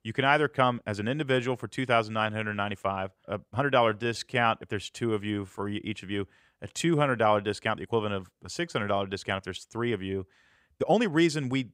you can either come as an individual for $2,995, a $100 discount if there's two of you for each of you, a $200 discount, the equivalent of a $600 discount if there's three of you. The only reason we